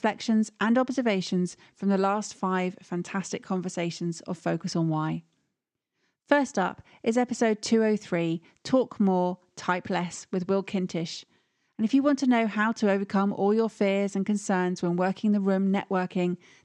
and observations from the last five fantastic conversations of Focus on Why. First up is episode 203 Talk More, Type Less with Will Kintish. And if you want to know how to overcome all your fears and concerns when working the room networking,